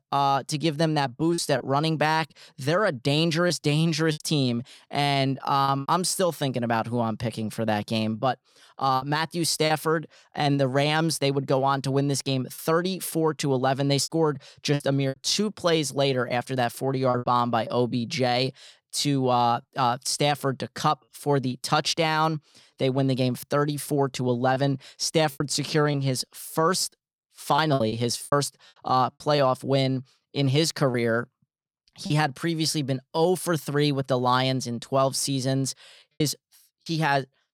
uh, to give them that boost at running back they're a dangerous dangerous team and um, i'm still thinking about who i'm picking for that game but uh, matthew stafford and the rams they would go on to win this game 34 to 11 they scored just a mere two plays later after that 40 yard bomb by obj to uh, uh, Stafford to cup for the touchdown. They win the game 34 to 11. Stafford securing his first, finally, his first uh, playoff win in his career. He had previously been 0 for 3 with the Lions in 12 seasons. His He had